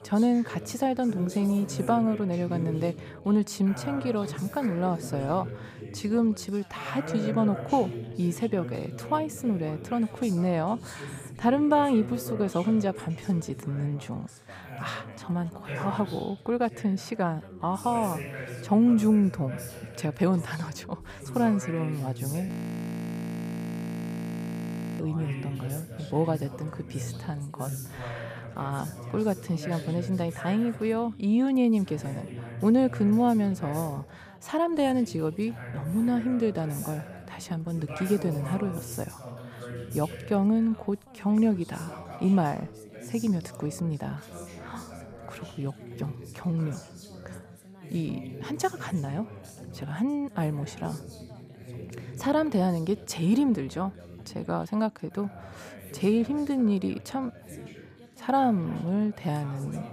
저는 같이 살던 동생이 지방으로 내려갔는데 오늘 짐 챙기러 잠깐 올라왔어요. 지금 집을 다 뒤집어 놓고 이 새벽에 트와이스 노래 틀어놓고 있네요. 다른 방 이불 속에서 혼자 반편지 듣는 중. 아, 저만 고요하고 꿀 같은 시간. 아하, 정중동. 제가 배운 단어죠. 소란스러운 와중에 의미였던가요? 뭐가 됐든 그 비슷한 것아 꿀같은 시간 보내신다니 다행이고요 이윤예님께서는 오늘 근무하면서 사람 대하는 직업이 너무나 힘들다는 걸 다시 한번 느끼게 되는 하루였어요 역경은 곧 경력이다 이말 새기며 듣고 있습니다 그리고 역경, 경력 이 한자가 같나요? 제가 한 알못이라 사람 대하는 게 제일 힘들죠 제가 생각해도 제일 힘든 일이 참 사람을 대하는